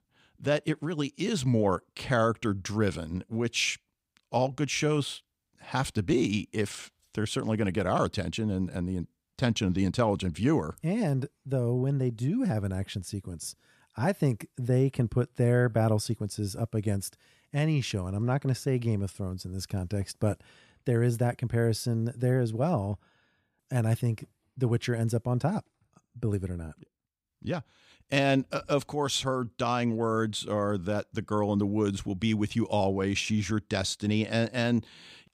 that it really is more character driven, which all good shows have to be if they're certainly going to get our attention and, and the attention of the intelligent viewer. And, though, when they do have an action sequence, I think they can put their battle sequences up against any show. And I'm not going to say Game of Thrones in this context, but there is that comparison there as well. And I think The Witcher ends up on top, believe it or not. Yeah. And of course, her dying words are that the girl in the woods will be with you always. She's your destiny. And, and